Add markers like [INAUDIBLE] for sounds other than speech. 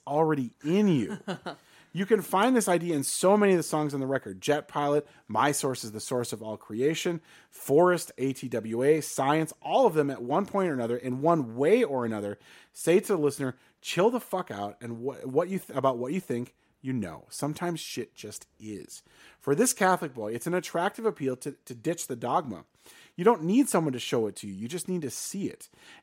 already in you [LAUGHS] you can find this idea in so many of the songs on the record jet pilot my source is the source of all creation forest atwa science all of them at one point or another in one way or another say to the listener chill the fuck out and wh- what you th- about what you think you know, sometimes shit just is. For this Catholic boy, it's an attractive appeal to, to ditch the dogma. You don't need someone to show it to you, you just need to see it.